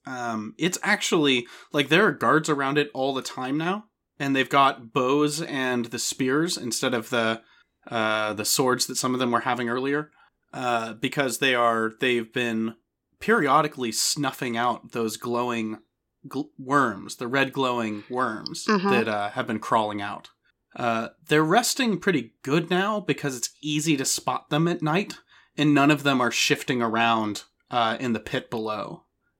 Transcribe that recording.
it's actually like there are guards around it all the time now and they've got bows and the spears instead of the uh, the swords that some of them were having earlier uh, because they are they've been periodically snuffing out those glowing gl- worms, the red glowing worms mm-hmm. that uh, have been crawling out. Uh, they're resting pretty good now because it's easy to spot them at night. And none of them are shifting around uh, in the pit below,